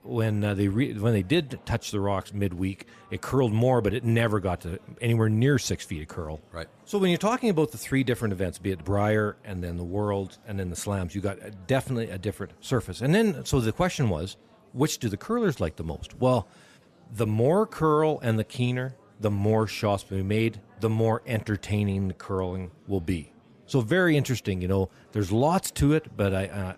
when uh, they re- when they did touch the rocks midweek. It curled more, but it never got to anywhere near six feet of curl. Right. So when you're talking about the three different events, be it the Brier and then the world and then the Slams, you got definitely a different surface. And then so the question was, which do the curlers like the most? Well, the more curl and the keener. The more shots we made, the more entertaining the curling will be. So, very interesting. You know, there's lots to it, but I,